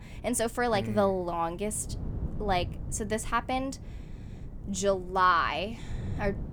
And so for like mm. the longest like so this happened July or